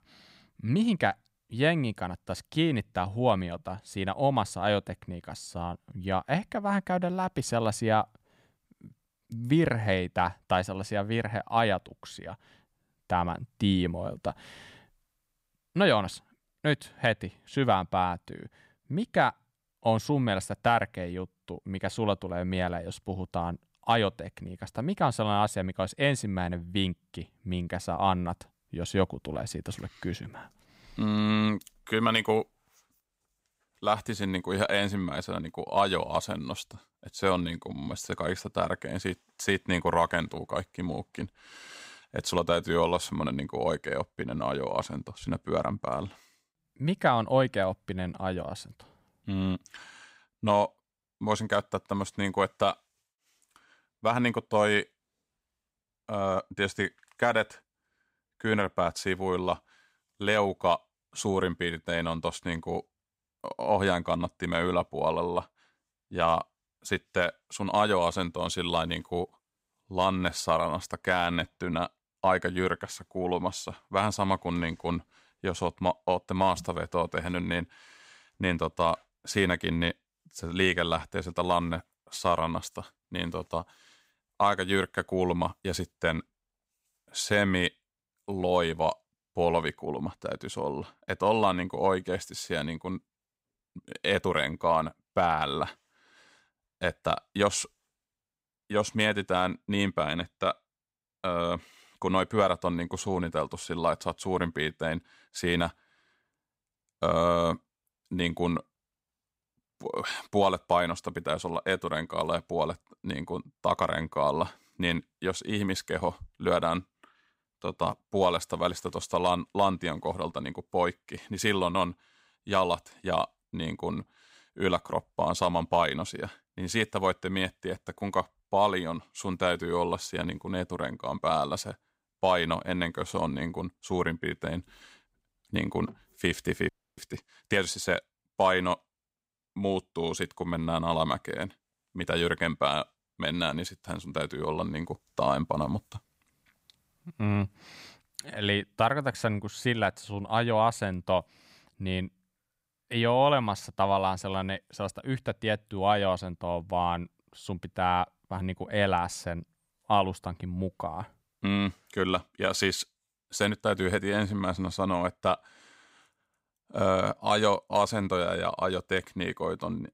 mihinkä jengi kannattaisi kiinnittää huomiota siinä omassa ajotekniikassaan ja ehkä vähän käydä läpi sellaisia virheitä tai sellaisia virheajatuksia tämän tiimoilta. No Jonas. Nyt heti syvään päätyy. Mikä on sun mielestä tärkein juttu, mikä sulla tulee mieleen, jos puhutaan ajotekniikasta? Mikä on sellainen asia, mikä olisi ensimmäinen vinkki, minkä sä annat, jos joku tulee siitä sulle kysymään? Mm, kyllä mä niinku lähtisin niinku ihan ensimmäisenä niinku ajoasennosta. Et se on niinku mun mielestä se kaikista tärkein. Siit, siitä niinku rakentuu kaikki muukin. Et sulla täytyy olla sellainen niinku oikea oppinen ajoasento siinä pyörän päällä. Mikä on oikea oppinen ajoasento? Mm. No voisin käyttää tämmöistä, niin että vähän niin kuin toi ö, tietysti kädet, kyynärpäät sivuilla, leuka suurin piirtein on tuossa niin yläpuolella ja sitten sun ajoasento on sillä niin kuin käännettynä aika jyrkässä kulmassa. Vähän sama kuin, niin kuin jos oot, ootte maastavetoa tehnyt, niin, niin tota, siinäkin niin se liike lähtee sieltä lanne sarannasta niin tota, aika jyrkkä kulma ja sitten semi loiva polvikulma täytyisi olla. et ollaan niinku oikeasti siellä niinku eturenkaan päällä. Että jos, jos, mietitään niin päin, että öö, kun nuo pyörät on niin suunniteltu sillä että sä oot suurin piirtein siinä öö, niinku, puolet painosta pitäisi olla eturenkaalla ja puolet niin takarenkaalla, niin jos ihmiskeho lyödään tota, puolesta välistä tuosta lan, lantion kohdalta niinku, poikki, niin silloin on jalat ja niin kuin yläkroppaan saman painosia. Niin siitä voitte miettiä, että kuinka paljon sun täytyy olla siellä niinku, eturenkaan päällä se paino ennen kuin se on niin kuin suurin piirtein niin kuin 50-50. Tietysti se paino muuttuu sitten, kun mennään alamäkeen. Mitä jyrkempää mennään, niin sittenhän sun täytyy olla niin taempana. Mutta... Mm. Eli tarkoitatko sä niin kuin sillä, että sun ajoasento niin ei ole olemassa tavallaan sellainen, sellaista yhtä tiettyä ajoasentoa, vaan sun pitää vähän niin kuin elää sen alustankin mukaan. Mm, kyllä ja siis se nyt täytyy heti ensimmäisenä sanoa, että ö, ajoasentoja ja ajotekniikoita on